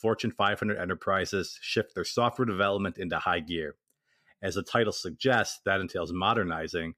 Fortune 500 enterprises shift their software development into high gear. As the title suggests, that entails modernizing